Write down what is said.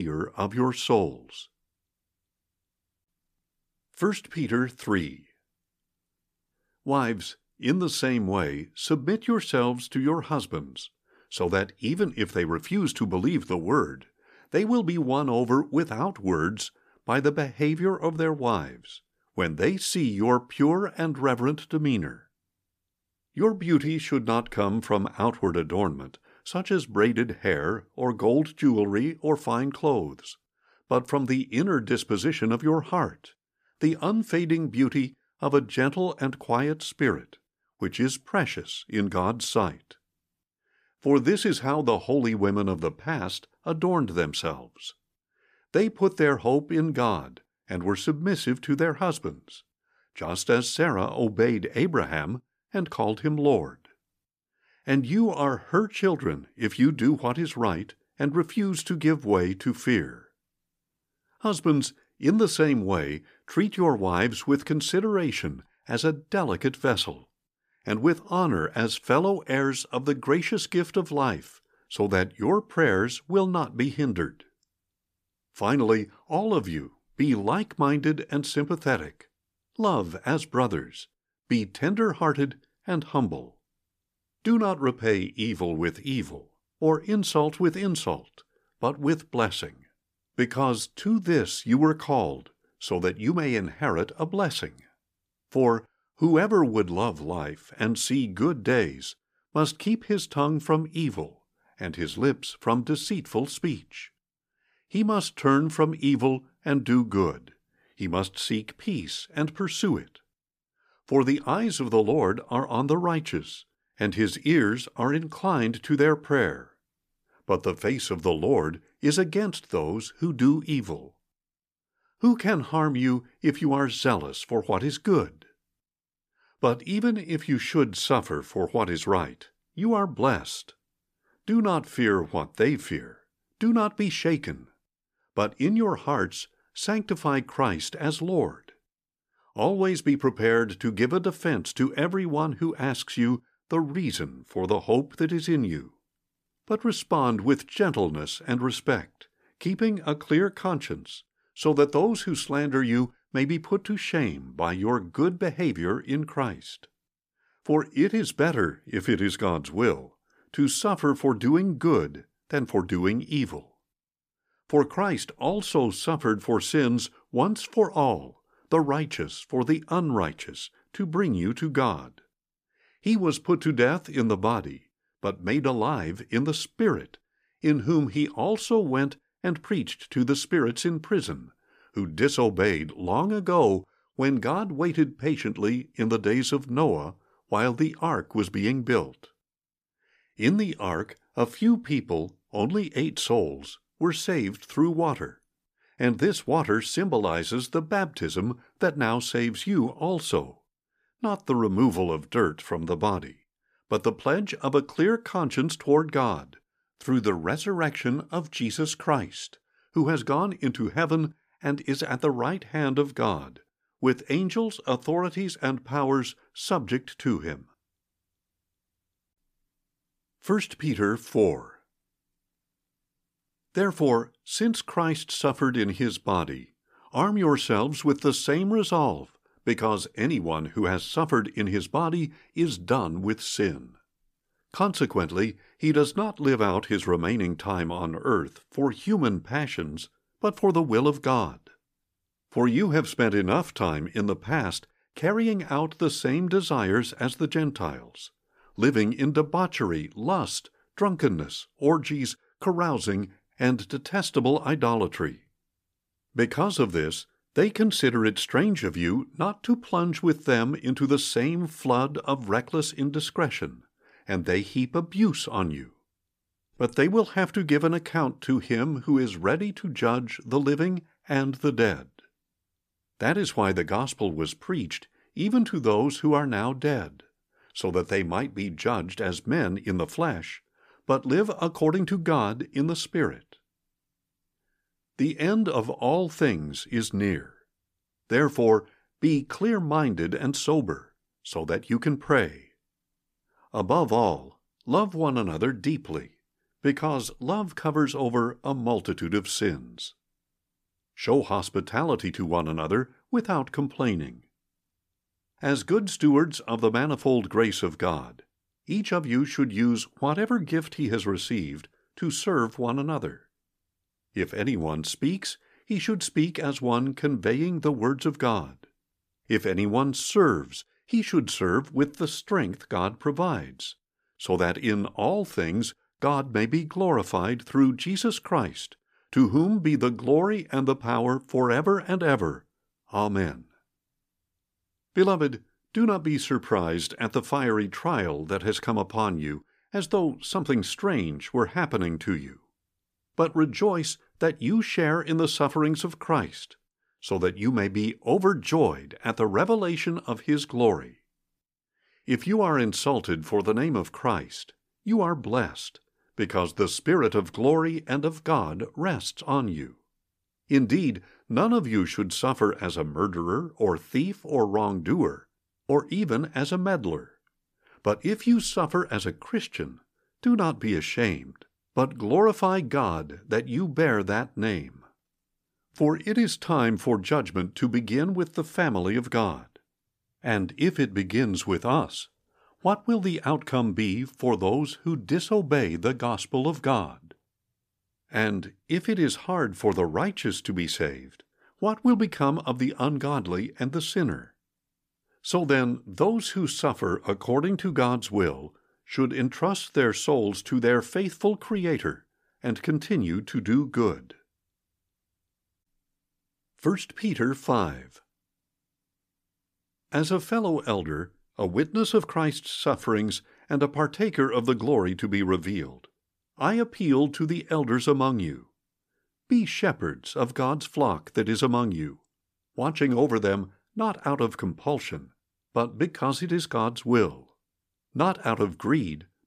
of your souls. First Peter three. Wives, in the same way, submit yourselves to your husbands, so that even if they refuse to believe the Word, they will be won over without words by the behaviour of their wives, when they see your pure and reverent demeanour. Your beauty should not come from outward adornment, such as braided hair, or gold jewellery, or fine clothes, but from the inner disposition of your heart. The unfading beauty of a gentle and quiet spirit, which is precious in God's sight. For this is how the holy women of the past adorned themselves. They put their hope in God and were submissive to their husbands, just as Sarah obeyed Abraham and called him Lord. And you are her children if you do what is right and refuse to give way to fear. Husbands, in the same way, treat your wives with consideration as a delicate vessel, and with honor as fellow heirs of the gracious gift of life, so that your prayers will not be hindered. Finally, all of you, be like-minded and sympathetic. Love as brothers. Be tender-hearted and humble. Do not repay evil with evil, or insult with insult, but with blessing. Because to this you were called, so that you may inherit a blessing. For whoever would love life and see good days must keep his tongue from evil, and his lips from deceitful speech. He must turn from evil and do good. He must seek peace and pursue it. For the eyes of the Lord are on the righteous, and his ears are inclined to their prayer. But the face of the Lord is against those who do evil. Who can harm you if you are zealous for what is good? But even if you should suffer for what is right, you are blessed. Do not fear what they fear. Do not be shaken. But in your hearts sanctify Christ as Lord. Always be prepared to give a defense to everyone who asks you the reason for the hope that is in you. But respond with gentleness and respect, keeping a clear conscience, so that those who slander you may be put to shame by your good behavior in Christ. For it is better, if it is God's will, to suffer for doing good than for doing evil. For Christ also suffered for sins once for all, the righteous for the unrighteous, to bring you to God. He was put to death in the body. But made alive in the Spirit, in whom he also went and preached to the spirits in prison, who disobeyed long ago when God waited patiently in the days of Noah while the ark was being built. In the ark, a few people, only eight souls, were saved through water, and this water symbolizes the baptism that now saves you also, not the removal of dirt from the body but the pledge of a clear conscience toward god through the resurrection of jesus christ who has gone into heaven and is at the right hand of god with angels authorities and powers subject to him first peter 4 therefore since christ suffered in his body arm yourselves with the same resolve because anyone who has suffered in his body is done with sin. Consequently, he does not live out his remaining time on earth for human passions, but for the will of God. For you have spent enough time in the past carrying out the same desires as the Gentiles, living in debauchery, lust, drunkenness, orgies, carousing, and detestable idolatry. Because of this, they consider it strange of you not to plunge with them into the same flood of reckless indiscretion, and they heap abuse on you. But they will have to give an account to Him who is ready to judge the living and the dead. That is why the Gospel was preached even to those who are now dead, so that they might be judged as men in the flesh, but live according to God in the Spirit. The end of all things is near. Therefore, be clear minded and sober, so that you can pray. Above all, love one another deeply, because love covers over a multitude of sins. Show hospitality to one another without complaining. As good stewards of the manifold grace of God, each of you should use whatever gift he has received to serve one another. If anyone speaks, he should speak as one conveying the words of God. If anyone serves, he should serve with the strength God provides, so that in all things God may be glorified through Jesus Christ, to whom be the glory and the power forever and ever. Amen. Beloved, do not be surprised at the fiery trial that has come upon you, as though something strange were happening to you. But rejoice. That you share in the sufferings of Christ, so that you may be overjoyed at the revelation of His glory. If you are insulted for the name of Christ, you are blessed, because the Spirit of glory and of God rests on you. Indeed, none of you should suffer as a murderer, or thief, or wrongdoer, or even as a meddler. But if you suffer as a Christian, do not be ashamed. But glorify God that you bear that name. For it is time for judgment to begin with the family of God. And if it begins with us, what will the outcome be for those who disobey the gospel of God? And if it is hard for the righteous to be saved, what will become of the ungodly and the sinner? So then, those who suffer according to God's will. Should entrust their souls to their faithful Creator and continue to do good. 1 Peter 5 As a fellow elder, a witness of Christ's sufferings, and a partaker of the glory to be revealed, I appeal to the elders among you Be shepherds of God's flock that is among you, watching over them not out of compulsion, but because it is God's will. Not out of greed,